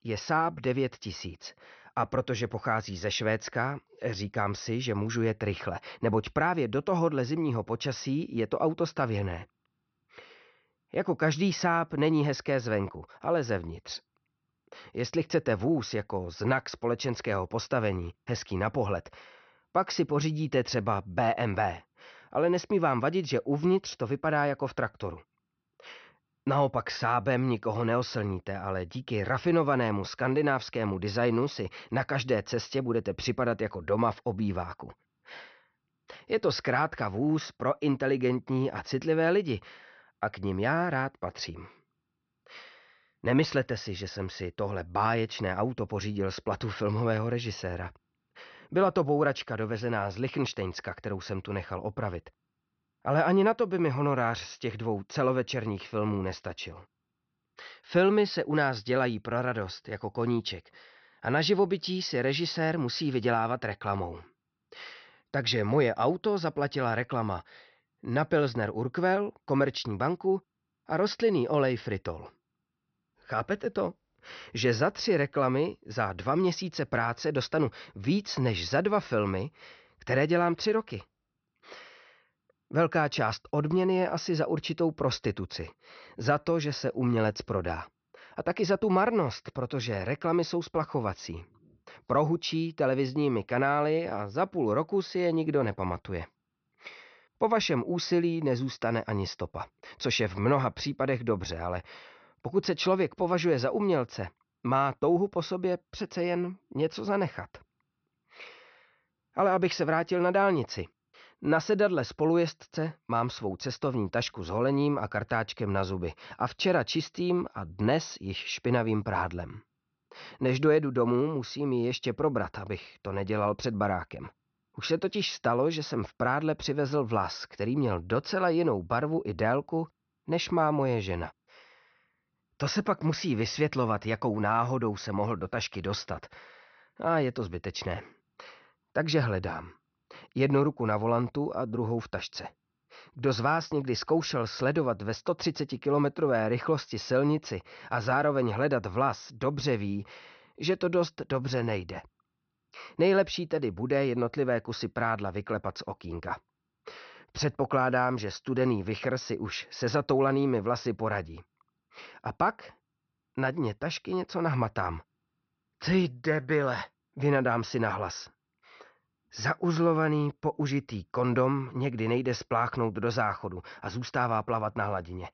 je Saab 9000. A protože pochází ze Švédska, říkám si, že můžu je rychle. Neboť právě do tohohle zimního počasí je to auto stavěné. Jako každý sáb není hezké zvenku, ale zevnitř. Jestli chcete vůz jako znak společenského postavení, hezký na pohled, pak si pořídíte třeba BMW. Ale nesmí vám vadit, že uvnitř to vypadá jako v traktoru. Naopak sábem nikoho neoslníte, ale díky rafinovanému skandinávskému designu si na každé cestě budete připadat jako doma v obýváku. Je to zkrátka vůz pro inteligentní a citlivé lidi, a k ním já rád patřím. Nemyslete si, že jsem si tohle báječné auto pořídil z platu filmového režiséra. Byla to bouračka dovezená z Lichtensteinska, kterou jsem tu nechal opravit. Ale ani na to by mi honorář z těch dvou celovečerních filmů nestačil. Filmy se u nás dělají pro radost jako koníček a na živobytí si režisér musí vydělávat reklamou. Takže moje auto zaplatila reklama, Napilsner Urquell, Komerční banku a rostlinný olej Fritol. Chápete to, že za tři reklamy za dva měsíce práce dostanu víc než za dva filmy, které dělám tři roky? Velká část odměny je asi za určitou prostituci. Za to, že se umělec prodá. A taky za tu marnost, protože reklamy jsou splachovací. Prohučí televizními kanály a za půl roku si je nikdo nepamatuje. Po vašem úsilí nezůstane ani stopa, což je v mnoha případech dobře, ale pokud se člověk považuje za umělce, má touhu po sobě přece jen něco zanechat. Ale abych se vrátil na dálnici. Na sedadle spolujezdce mám svou cestovní tašku s holením a kartáčkem na zuby a včera čistým a dnes jich špinavým prádlem. Než dojedu domů, musím ji ještě probrat, abych to nedělal před barákem. Už se totiž stalo, že jsem v Prádle přivezl vlas, který měl docela jinou barvu i délku, než má moje žena. To se pak musí vysvětlovat, jakou náhodou se mohl do tašky dostat. A je to zbytečné. Takže hledám. Jednu ruku na volantu a druhou v tašce. Kdo z vás někdy zkoušel sledovat ve 130 km rychlosti silnici a zároveň hledat vlas, dobře ví, že to dost dobře nejde. Nejlepší tedy bude jednotlivé kusy prádla vyklepat z okýnka. Předpokládám, že studený vychr si už se zatoulanými vlasy poradí. A pak na dně tašky něco nahmatám. Ty debile, vynadám si na hlas. Zauzlovaný použitý kondom někdy nejde spláchnout do záchodu a zůstává plavat na hladině.